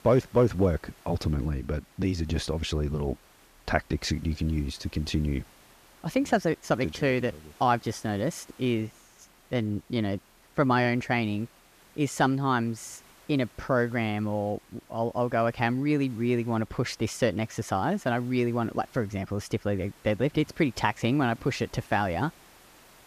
both both work ultimately but these are just obviously little tactics that you can use to continue I think That's something too that progress. I've just noticed is, and you know, from my own training is sometimes in a program or I'll, I'll go, okay, I'm really, really want to push this certain exercise and I really want it. Like for example, a stiff leg deadlift, it's pretty taxing when I push it to failure.